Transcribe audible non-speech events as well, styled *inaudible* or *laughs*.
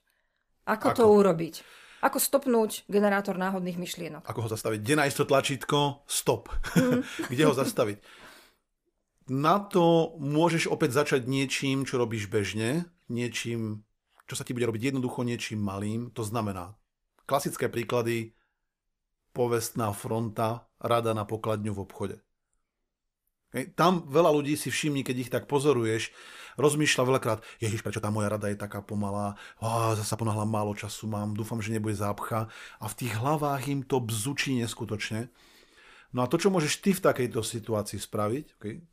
Ako, ako? to urobiť? Ako stopnúť generátor náhodných myšlienok? Ako ho zastaviť? Kde nájsť to tlačítko? Stop. Mm. *laughs* Kde ho zastaviť? Na to môžeš opäť začať niečím, čo robíš bežne, niečím, čo sa ti bude robiť jednoducho, niečím malým. To znamená, klasické príklady, povestná fronta, rada na pokladňu v obchode. Tam veľa ľudí si všimní, keď ich tak pozoruješ, rozmýšľa veľkrát, ježiš, prečo tá moja rada je taká pomalá, oh, zasa ponáhla málo času mám, dúfam, že nebude zápcha. A v tých hlavách im to bzučí neskutočne. No a to, čo môžeš ty v takejto situácii spraviť, okay,